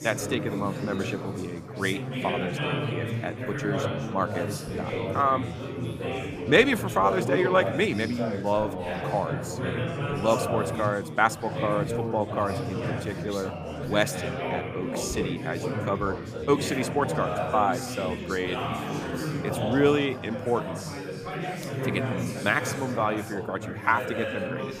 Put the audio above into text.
that steak of the month membership will be a great father's day gift at butchersmarkets.com maybe for father's day you're like me maybe you love cards I love sports cards, basketball cards, football cards in particular. Weston at Oak City has you covered. Oak City sports cards buy, sell, grade. It's really important to get the maximum value for your cards. You have to get them graded.